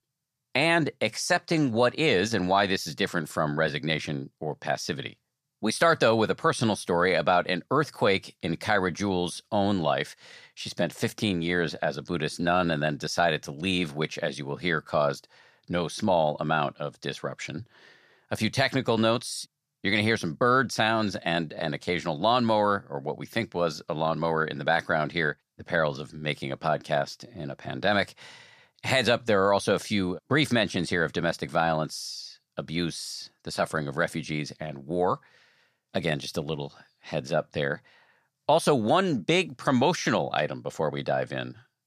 and accepting what is and why this is different from resignation or passivity. We start though with a personal story about an earthquake in Kyra Jewel's own life. She spent 15 years as a Buddhist nun and then decided to leave, which, as you will hear, caused. No small amount of disruption. A few technical notes. You're going to hear some bird sounds and an occasional lawnmower, or what we think was a lawnmower in the background here. The perils of making a podcast in a pandemic. Heads up, there are also a few brief mentions here of domestic violence, abuse, the suffering of refugees, and war. Again, just a little heads up there. Also, one big promotional item before we dive in.